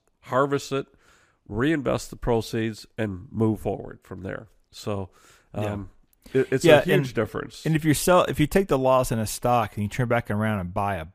harvest it Reinvest the proceeds and move forward from there. So, um, yeah. it, it's yeah, a huge and, difference. And if you sell, if you take the loss in a stock and you turn back around and buy a